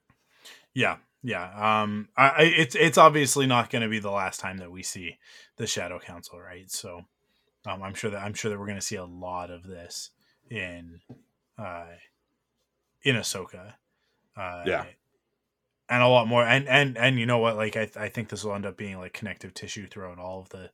Yeah. Yeah. Um, I, I it's, it's obviously not going to be the last time that we see the shadow council. Right. So, um, I'm sure that I'm sure that we're going to see a lot of this in, uh, in Ahsoka. Uh, yeah. And a lot more. And, and, and you know what, like, I, th- I think this will end up being like connective tissue throughout all of the,